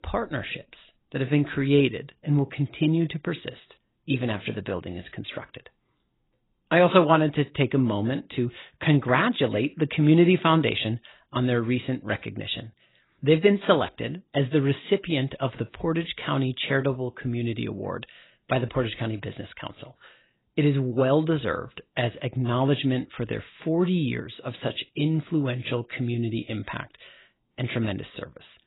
partnerships that have been created and will continue to persist. Even after the building is constructed, I also wanted to take a moment to congratulate the Community Foundation on their recent recognition. They've been selected as the recipient of the Portage County Charitable Community Award by the Portage County Business Council. It is well deserved as acknowledgement for their 40 years of such influential community impact and tremendous service.